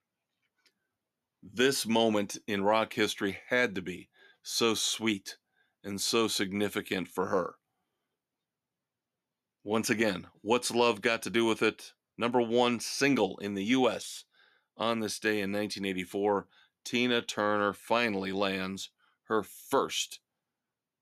This moment in rock history had to be so sweet and so significant for her. Once again, what's love got to do with it? Number one single in the U.S. on this day in 1984. Tina Turner finally lands her first